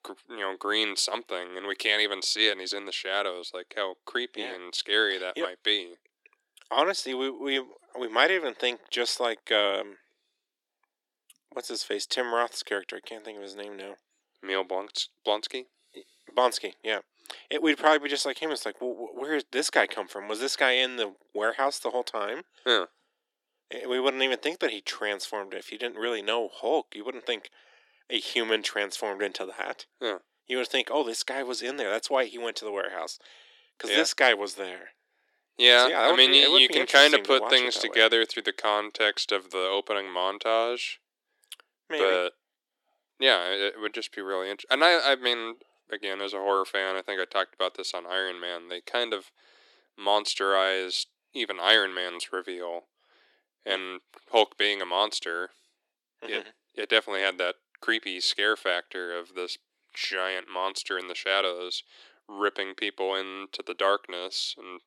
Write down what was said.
you know, green something," and we can't even see it, and he's in the shadows. Like how creepy yeah. and scary that yeah. might be. Honestly, we we we might even think just like. Um... What's his face? Tim Roth's character. I can't think of his name now. Neil Blons- Blonsky. Blonsky. Yeah. It we'd probably be just like him. It's like, well, wh- where did this guy come from? Was this guy in the warehouse the whole time? Yeah. It, we wouldn't even think that he transformed if you didn't really know Hulk. You wouldn't think a human transformed into that. Yeah. You would think, oh, this guy was in there. That's why he went to the warehouse, because yeah. this guy was there. Yeah. So yeah I would, mean, you, you can kind of put things together way. through the context of the opening montage. But, Maybe. yeah, it would just be really interesting. And I I mean, again, as a horror fan, I think I talked about this on Iron Man. They kind of monsterized even Iron Man's reveal. And mm. Hulk being a monster, it, it definitely had that creepy scare factor of this giant monster in the shadows ripping people into the darkness and